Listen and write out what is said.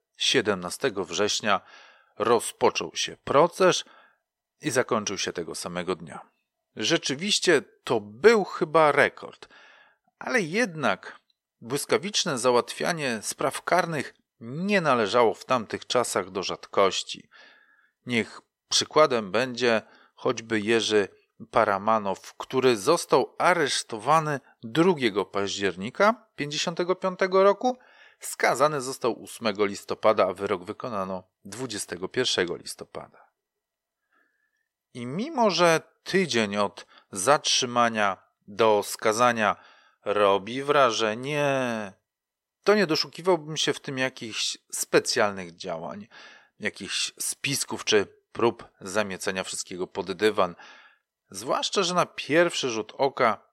17 września rozpoczął się proces. I zakończył się tego samego dnia. Rzeczywiście to był chyba rekord, ale jednak błyskawiczne załatwianie spraw karnych nie należało w tamtych czasach do rzadkości. Niech przykładem będzie choćby Jerzy Paramanow, który został aresztowany 2 października 1955 roku, skazany został 8 listopada, a wyrok wykonano 21 listopada. I mimo, że tydzień od zatrzymania do skazania robi wrażenie, to nie doszukiwałbym się w tym jakichś specjalnych działań, jakichś spisków czy prób zamiecenia wszystkiego pod dywan. Zwłaszcza, że na pierwszy rzut oka